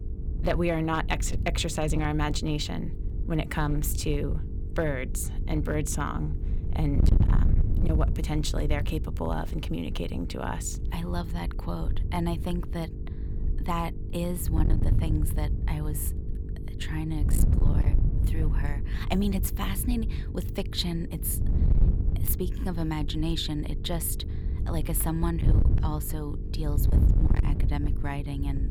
that we are not ex- exercising our imagination when it comes to birds and bird song and um, you know what potentially they're capable of in communicating to us i love that quote and i think that that is one of the things that i was trying to explore through her i mean it's fascinating with fiction it's speaking of imagination it just like as someone who also deals with more academic writing and